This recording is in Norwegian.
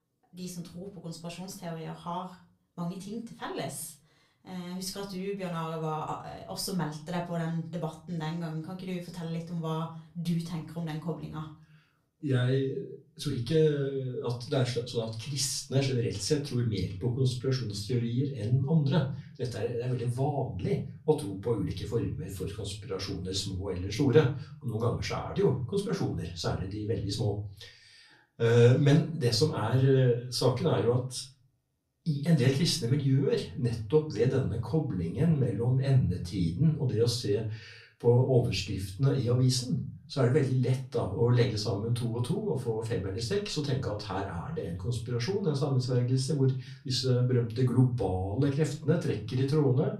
de som tror på konspirasjonsteorier, har mange ting til felles. Jeg eh, husker at du Bjørn Areva også meldte deg på den debatten den gangen. Kan ikke du fortelle litt om hva du tenker om den koblinga? Jeg tror ikke at det er sl sånn at kristne generelt sett tror mer på konspirasjonsteorier enn andre. Dette er, det er veldig vanlig å tro på ulike former for konspirasjoner, små eller store. Og Noen ganger så er det jo konspirasjoner, særlig de veldig små. Eh, men det som er saken, er jo at i en del kristne miljøer, nettopp ved denne koblingen mellom endetiden og det å se på overskriftene i avisen, så er det veldig lett da, å legge sammen to og to, og få fem eller seks, og tenke at her er det en konspirasjon, en sammensvergelse, hvor disse berømte globale kreftene trekker i trådene